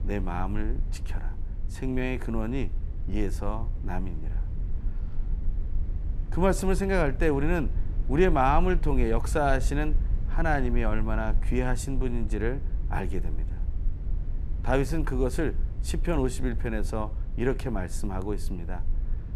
내 마음을 지켜라. 생명의 근원이 이에서 남이니라. 그 말씀을 생각할 때 우리는 우리의 마음을 통해 역사하시는 하나님이 얼마나 귀하신 분인지를 알게 됩니다. 다윗은 그것을 10편 51편에서 이렇게 말씀하고 있습니다.